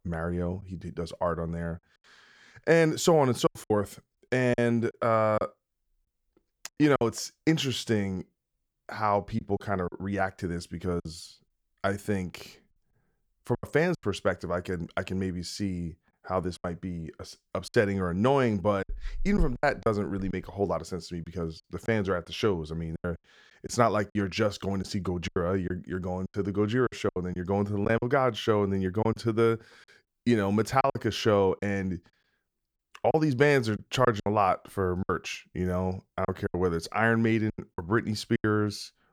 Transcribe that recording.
Mario. He did, does art on there and so on and so forth. And, uh, you know, it's interesting how people kind of react to this because, I think, from a fan's perspective, I can I can maybe see how this might be upsetting or annoying. But even from that, doesn't really make a whole lot of sense to me because the fans are at the shows. I mean, they're it's not like you're just going to see Gojira. You're you're going to the Gojira show, and then you're going to the Lamb of God show, and then you're going to the, you know, Metallica show, and all these bands are charging a lot for merch. You know, I don't care whether it's Iron Maiden or Britney Spears